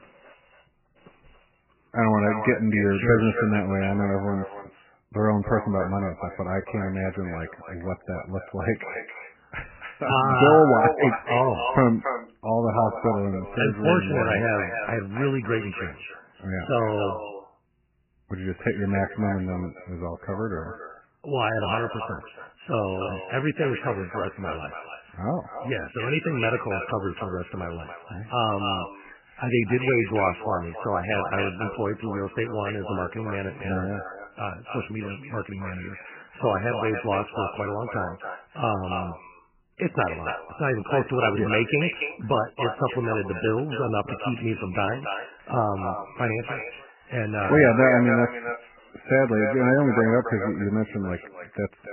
I don't want to get into your sure. business in that way. I know everyone's their own person about money and stuff, but I can't imagine like what that looked like uh, bill-wise. Oh. from all the hospital and the surgery. I'm fortunate. I have I had really great insurance. Oh, yeah. So, would you just hit your maximum and then it was all covered, or? Well, I had hundred percent, so nice. everything is covered for the rest of my life. Oh, yeah. So anything medical is covered for the rest of my life. Nice. Um, I, they did wage loss for me, so I had I was employed through Real Estate One as a marketing manager, uh, yeah, yeah. uh, social media marketing manager. So I had wage loss for quite a long time. Um, it's not a lot. It's not even close to what I was yeah. making, but it supplemented the bills enough yeah. to keep me from dying um, financially. And uh, well, yeah. That, I mean, that's sadly and i only bring it up because you, you mentioned like that's